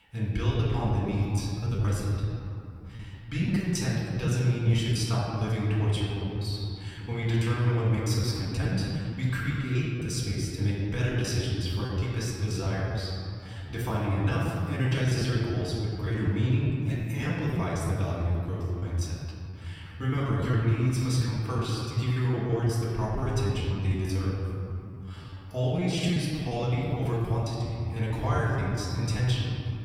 and build upon the needs of the present. Being content doesn't mean you should stop living towards your goals. When we determine what makes us content, we create the space to make better decisions for our deepest desires. Defining enough energizes your goals with greater meaning and amplifies the value of growth mindset. Remember, your needs must come first to give your rewards the proper attention they deserve. Always choose quality over quantity and acquire things intentionally.